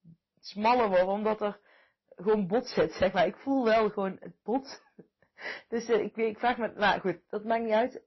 smaller worden. Omdat er gewoon bot zit. Zeg maar. Ik voel wel gewoon het bot. Dus uh, ik, ik vraag me... Maar nou, goed, dat maakt niet uit.